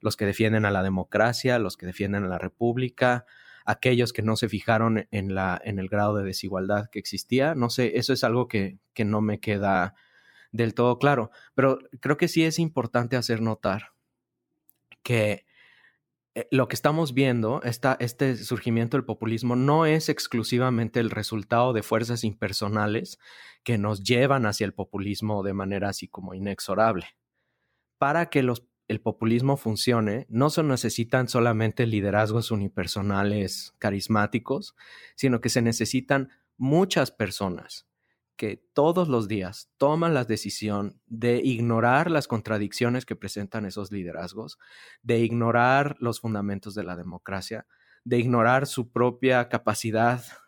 los que defienden a la democracia, los que defienden a la república. Aquellos que no se fijaron en, la, en el grado de desigualdad que existía, no sé, eso es algo que, que no me queda del todo claro. Pero creo que sí es importante hacer notar que lo que estamos viendo, esta, este surgimiento del populismo, no es exclusivamente el resultado de fuerzas impersonales que nos llevan hacia el populismo de manera así como inexorable. Para que los el populismo funcione, no se necesitan solamente liderazgos unipersonales carismáticos, sino que se necesitan muchas personas que todos los días toman la decisión de ignorar las contradicciones que presentan esos liderazgos, de ignorar los fundamentos de la democracia, de ignorar su propia capacidad